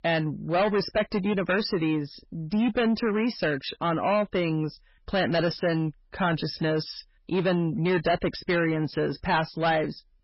and well respected universities deep into research on all things plant medicine consciousness even near death experiences past lives